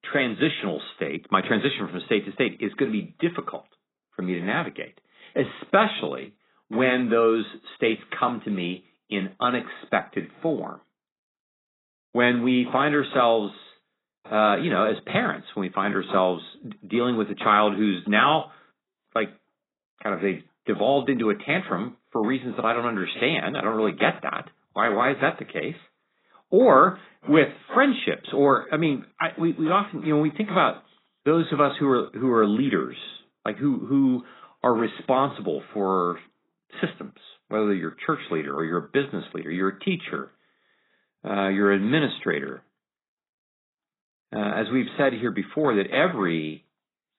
transitional state, my transition from state to state, is going to be difficult for me to navigate, especially when those states come to me in unexpected form. When we find ourselves, uh, you know, as parents, when we find ourselves d- dealing with a child who's now like kind of they've devolved into a tantrum for reasons that I don't understand. I don't really get that. Why? Why is that the case? Or with friendships, or I mean, I, we we often you know when we think about those of us who are who are leaders, like who who are responsible for systems, whether you're a church leader or you're a business leader, you're a teacher, uh, you're an administrator. Uh, as we've said here before, that every